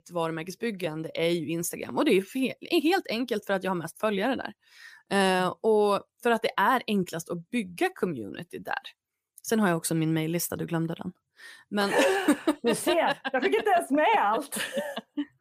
varumärkesbyggande är ju Instagram. Och det är fel, helt enkelt för att jag har mest följare där. Uh, och för att det är enklast att bygga community där. Sen har jag också min maillista, Du glömde den. men ser, jag fick inte ens med allt.